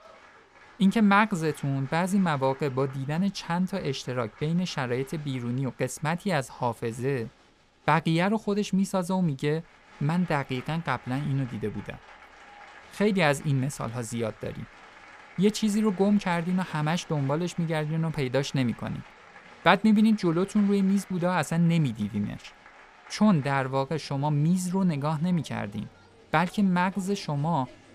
اینکه مغزتون بعضی مواقع با دیدن چند تا اشتراک بین شرایط بیرونی و قسمتی از حافظه بقیه رو خودش میسازه و میگه من دقیقا قبلا اینو دیده بودم خیلی از این مثال ها زیاد داریم یه چیزی رو گم کردین و همش دنبالش میگردین و پیداش نمیکنین بعد میبینین جلوتون روی میز بوده و اصلا نمیدیدینش چون در واقع شما میز رو نگاه نمیکردین بلکه مغز شما